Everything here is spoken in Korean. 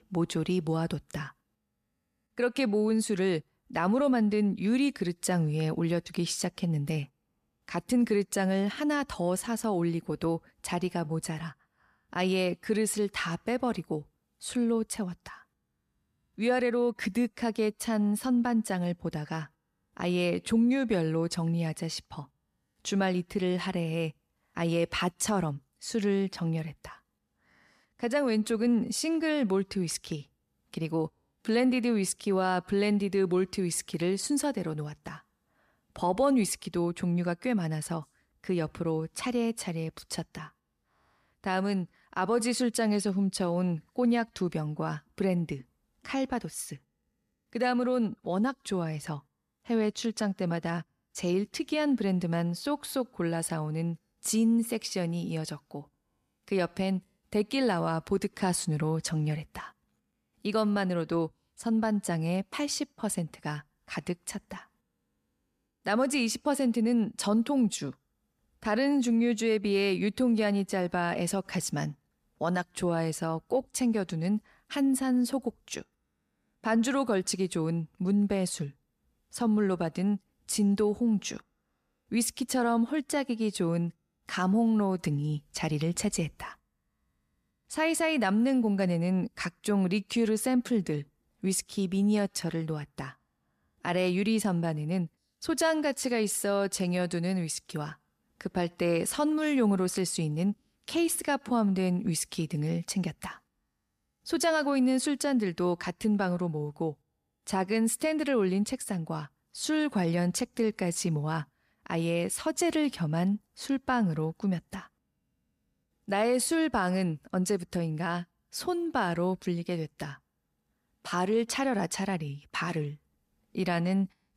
모조리 모아뒀다. 그렇게 모은 술을 나무로 만든 유리 그릇장 위에 올려두기 시작했는데 같은 그릇장을 하나 더 사서 올리고도 자리가 모자라 아예 그릇을 다 빼버리고 술로 채웠다. 위아래로 그득하게 찬 선반장을 보다가 아예 종류별로 정리하자 싶어 주말 이틀을 할애해 아예 바처럼 술을 정렬했다. 가장 왼쪽은 싱글 몰트 위스키, 그리고 블렌디드 위스키와 블렌디드 몰트 위스키를 순서대로 놓았다. 버번 위스키도 종류가 꽤 많아서 그 옆으로 차례 차례 붙였다. 다음은 아버지 술장에서 훔쳐 온 꼬냑 두 병과 브랜드 칼바도스. 그 다음으론 워낙 좋아해서 해외 출장 때마다 제일 특이한 브랜드만 쏙쏙 골라 사오는 진 섹션이 이어졌고 그 옆엔. 데킬라와 보드카 순으로 정렬했다. 이것만으로도 선반장의 80%가 가득 찼다. 나머지 20%는 전통주, 다른 중류주에 비해 유통기한이 짧아 애석하지만 워낙 좋아해서 꼭 챙겨두는 한산 소곡주, 반주로 걸치기 좋은 문배술, 선물로 받은 진도홍주, 위스키처럼 홀짝이기 좋은 감홍로 등이 자리를 차지했다. 사이사이 남는 공간에는 각종 리큐르 샘플들, 위스키 미니어처를 놓았다. 아래 유리 선반에는 소장 가치가 있어 쟁여두는 위스키와 급할 때 선물용으로 쓸수 있는 케이스가 포함된 위스키 등을 챙겼다. 소장하고 있는 술잔들도 같은 방으로 모으고 작은 스탠드를 올린 책상과 술 관련 책들까지 모아 아예 서재를 겸한 술방으로 꾸몄다. 나의 술방은 언제부터인가 손바로 불리게 됐다. 발을 차려라 차라리, 발을. 이라는